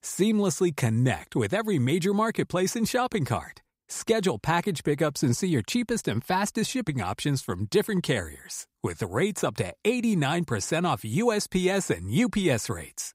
Seamlessly connect with every major marketplace and shopping cart. Schedule package pickups and see your cheapest and fastest shipping options from different carriers, with rates up to 89% off USPS and UPS rates.